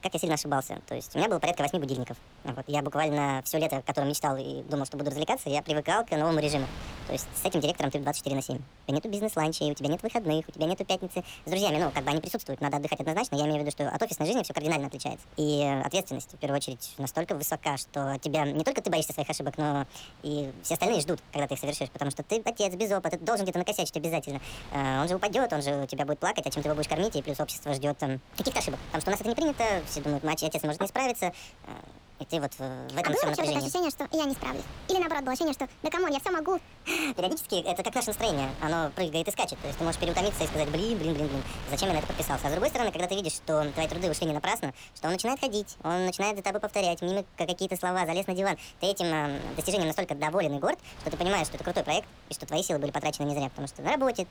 Как я сильно ошибался. То есть, у меня было порядка восьми будильников. вот я буквально все лето, о котором мечтал и думал, что буду развлекаться, я привыкал к новому режиму. То есть, с этим директором ты 24 на 7 нету бизнес-ланчей, у тебя нет выходных, у тебя нету пятницы с друзьями. Ну, как бы они присутствуют, надо отдыхать однозначно. Я имею в виду, что от офисной жизни все кардинально отличается. И ответственность, в первую очередь, настолько высока, что тебя не только ты боишься своих ошибок, но и все остальные ждут, когда ты их совершишь. Потому что ты отец без опыта, ты должен где-то накосячить обязательно. Он же упадет, он же у тебя будет плакать, а чем ты его будешь кормить? И плюс общество ждет каких-то ошибок. Потому что у нас это не принято, все думают, отец отец может не справиться. И ты вот в этом А всем было напряжении. вообще вот это ощущение, что я не справлюсь. Или наоборот, было ощущение: что Да камон, я все могу. Периодически это как наше настроение. Оно прыгает и скачет. То есть ты можешь переутомиться и сказать, блин, блин, блин, блин, зачем я на это подписался. А с другой стороны, когда ты видишь, что твои труды ушли не напрасно, что он начинает ходить, он начинает за тобой повторять, мимо какие-то слова, залез на диван. Ты этим достижением настолько доволен и горд, что ты понимаешь, что это крутой проект, и что твои силы были потрачены не зря, потому что на работе